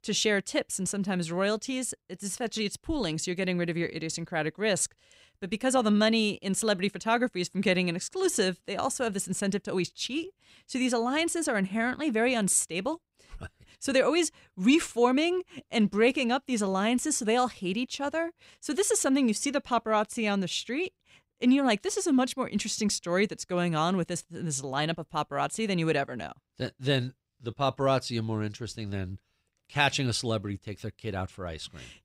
to share tips and sometimes royalties it's especially it's pooling so you're getting rid of your idiosyncratic risk but because all the money in celebrity photography is from getting an exclusive they also have this incentive to always cheat so these alliances are inherently very unstable so they're always reforming and breaking up these alliances so they all hate each other so this is something you see the paparazzi on the street and you're like, this is a much more interesting story that's going on with this this lineup of paparazzi than you would ever know. The, then the paparazzi are more interesting than catching a celebrity take their kid out for ice cream.